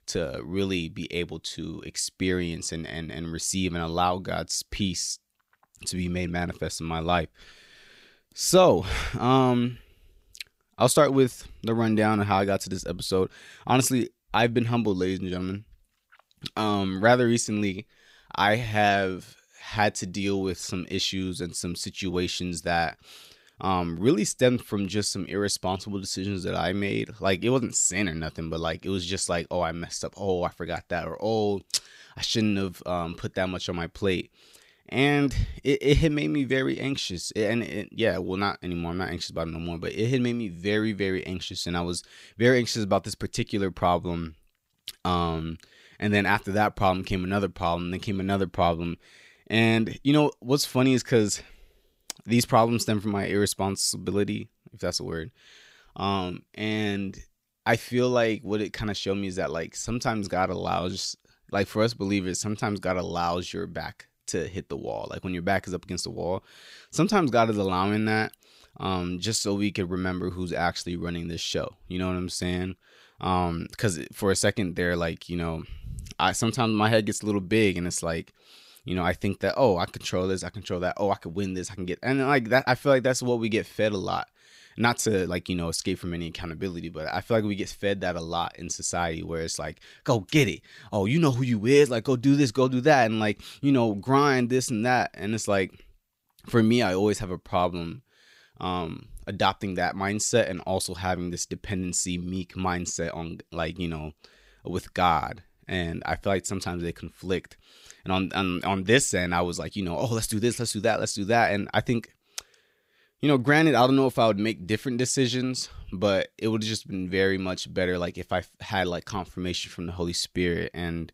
to really be able to experience and and, and receive and allow God's peace to be made manifest in my life. So, um, I'll start with the rundown of how I got to this episode. Honestly, I've been humbled, ladies and gentlemen. Um, rather recently, I have had to deal with some issues and some situations that. Um, really stemmed from just some irresponsible decisions that I made. Like, it wasn't sin or nothing, but like, it was just like, oh, I messed up. Oh, I forgot that. Or, oh, I shouldn't have um, put that much on my plate. And it, it had made me very anxious. It, and it, yeah, well, not anymore. I'm not anxious about it no more, but it had made me very, very anxious. And I was very anxious about this particular problem. Um, and then after that problem came another problem. Then came another problem. And, you know, what's funny is because. These problems stem from my irresponsibility, if that's a word. Um, and I feel like what it kind of showed me is that, like, sometimes God allows, like, for us believers, sometimes God allows your back to hit the wall. Like when your back is up against the wall, sometimes God is allowing that um, just so we can remember who's actually running this show. You know what I'm saying? Because um, for a second they they're like, you know, I sometimes my head gets a little big, and it's like. You know, I think that, oh, I control this, I control that, oh I can win this, I can get and like that I feel like that's what we get fed a lot. Not to like, you know, escape from any accountability, but I feel like we get fed that a lot in society where it's like, go get it. Oh, you know who you is, like go do this, go do that and like, you know, grind this and that. And it's like for me I always have a problem, um, adopting that mindset and also having this dependency meek mindset on like, you know, with God. And I feel like sometimes they conflict. And on, and on this end, I was like, you know, oh, let's do this, let's do that, let's do that. And I think, you know, granted, I don't know if I would make different decisions, but it would have just been very much better, like, if I f- had, like, confirmation from the Holy Spirit and